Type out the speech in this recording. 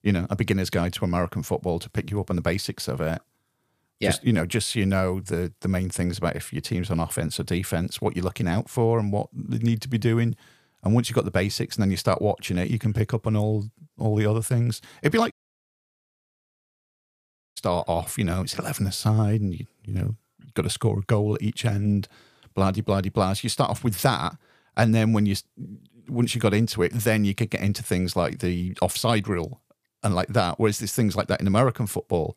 you know a beginner's guide to american football to pick you up on the basics of it yeah. just you know just so you know the the main things about if your team's on offense or defense what you're looking out for and what they need to be doing and once you've got the basics and then you start watching it you can pick up on all all the other things it'd be like start off you know it's 11 a side and you, you know, you've got to score a goal at each end blah blah blast! So you start off with that and then when you, once you got into it, then you could get into things like the offside rule and like that. Whereas there's things like that in American football.